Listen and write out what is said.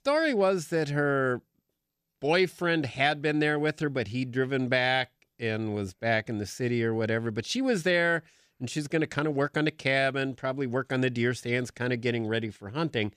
was that her. Boyfriend had been there with her, but he'd driven back and was back in the city or whatever. But she was there, and she's going to kind of work on the cabin, probably work on the deer stands, kind of getting ready for hunting.